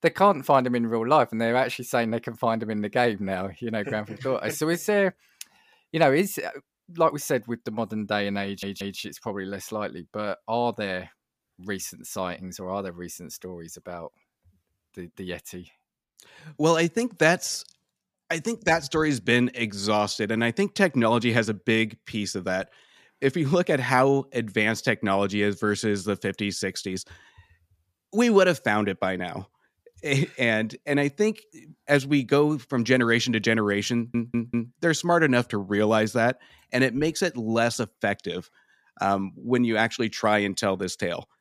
they can't find them in real life, and they're actually saying they can find them in the game now, you know, Grand Theft Auto. so, is there, you know, is like we said with the modern day and age, it's probably less likely, but are there recent sightings or are there recent stories about the, the Yeti? Well I think that's I think that story has been exhausted and I think technology has a big piece of that. If you look at how advanced technology is versus the 50s, 60s, we would have found it by now and and I think as we go from generation to generation, they're smart enough to realize that and it makes it less effective um, when you actually try and tell this tale